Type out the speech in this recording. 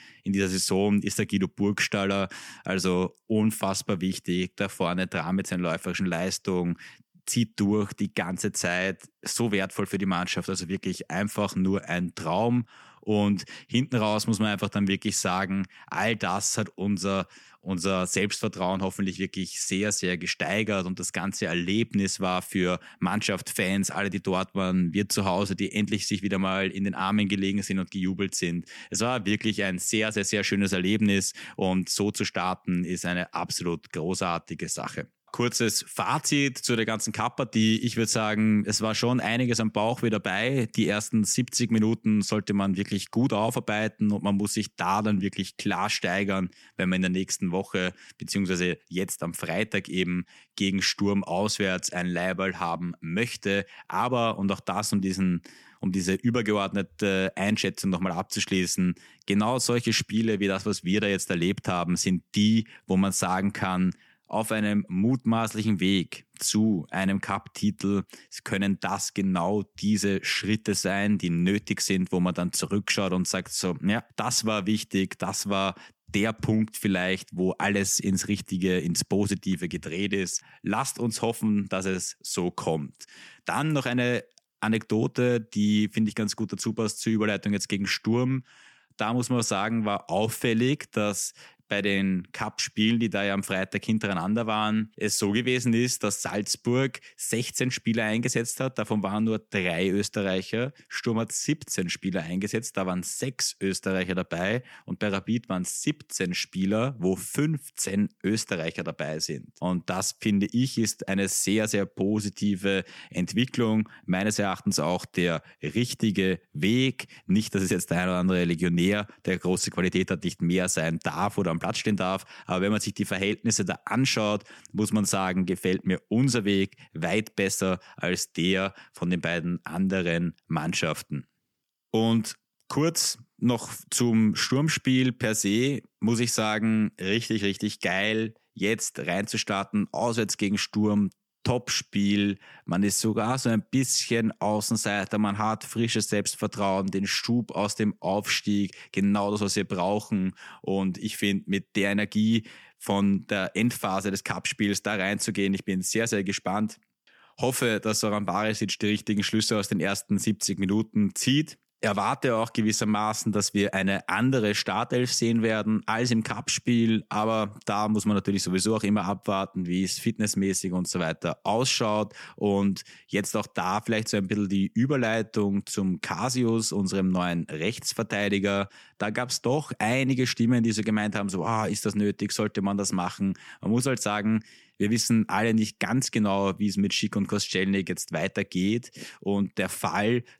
in dieser Saison, ist der Guido Burgstaller. Also unfassbar wichtig, da vorne dran mit seinen läuferischen Leistungen. Zieht durch die ganze Zeit so wertvoll für die Mannschaft, also wirklich einfach nur ein Traum. Und hinten raus muss man einfach dann wirklich sagen: all das hat unser, unser Selbstvertrauen hoffentlich wirklich sehr, sehr gesteigert. Und das ganze Erlebnis war für Mannschaftsfans, alle, die dort waren, wird zu Hause, die endlich sich wieder mal in den Armen gelegen sind und gejubelt sind. Es war wirklich ein sehr, sehr, sehr schönes Erlebnis. Und so zu starten, ist eine absolut großartige Sache. Kurzes Fazit zu der ganzen die Ich würde sagen, es war schon einiges am Bauch wieder bei. Die ersten 70 Minuten sollte man wirklich gut aufarbeiten und man muss sich da dann wirklich klar steigern, wenn man in der nächsten Woche, beziehungsweise jetzt am Freitag eben gegen Sturm auswärts ein Leiball haben möchte. Aber, und auch das, um um diese übergeordnete Einschätzung nochmal abzuschließen, genau solche Spiele wie das, was wir da jetzt erlebt haben, sind die, wo man sagen kann, auf einem mutmaßlichen Weg zu einem Cup-Titel können das genau diese Schritte sein, die nötig sind, wo man dann zurückschaut und sagt, so, ja, das war wichtig, das war der Punkt vielleicht, wo alles ins Richtige, ins Positive gedreht ist. Lasst uns hoffen, dass es so kommt. Dann noch eine Anekdote, die finde ich ganz gut dazu passt, zur Überleitung jetzt gegen Sturm. Da muss man sagen, war auffällig, dass bei den Cup-Spielen, die da ja am Freitag hintereinander waren, es so gewesen ist, dass Salzburg 16 Spieler eingesetzt hat, davon waren nur drei Österreicher, Sturm hat 17 Spieler eingesetzt, da waren sechs Österreicher dabei und bei Rabit waren 17 Spieler, wo 15 Österreicher dabei sind. Und das finde ich ist eine sehr, sehr positive Entwicklung, meines Erachtens auch der richtige Weg, nicht dass es jetzt der ein oder andere Legionär, der große Qualität hat, nicht mehr sein darf oder am Platz stehen darf, aber wenn man sich die Verhältnisse da anschaut, muss man sagen, gefällt mir unser Weg weit besser als der von den beiden anderen Mannschaften. Und kurz noch zum Sturmspiel per se: muss ich sagen, richtig, richtig geil, jetzt reinzustarten, auswärts gegen Sturm. Topspiel. Man ist sogar so ein bisschen Außenseiter. Man hat frisches Selbstvertrauen, den Schub aus dem Aufstieg. Genau das, was wir brauchen. Und ich finde, mit der Energie von der Endphase des Cupspiels da reinzugehen, ich bin sehr, sehr gespannt. Hoffe, dass Soran Barisic die richtigen Schlüsse aus den ersten 70 Minuten zieht. Erwarte auch gewissermaßen, dass wir eine andere Startelf sehen werden als im Cupspiel, aber da muss man natürlich sowieso auch immer abwarten, wie es fitnessmäßig und so weiter ausschaut. Und jetzt auch da vielleicht so ein bisschen die Überleitung zum Casius, unserem neuen Rechtsverteidiger. Da gab es doch einige Stimmen, die so gemeint haben: So, oh, ist das nötig? Sollte man das machen? Man muss halt sagen. Wir wissen alle nicht ganz genau, wie es mit Schick und Kostschelnik jetzt weitergeht. Und der Fall,